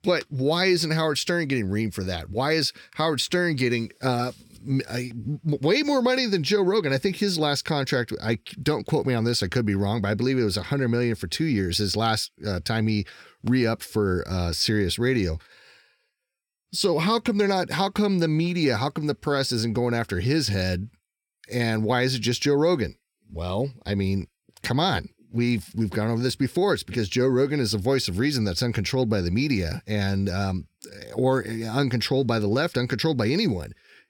but why isn't Howard Stern getting reamed for that? Why is Howard Stern getting. Uh, Way more money than Joe Rogan. I think his last contract, I don't quote me on this, I could be wrong, but I believe it was 100 million for two years, his last uh, time he re upped for uh, Sirius Radio. So, how come they're not, how come the media, how come the press isn't going after his head? And why is it just Joe Rogan? Well, I mean, come on. We've, we've gone over this before. It's because Joe Rogan is a voice of reason that's uncontrolled by the media and um, or uncontrolled by the left, uncontrolled by anyone.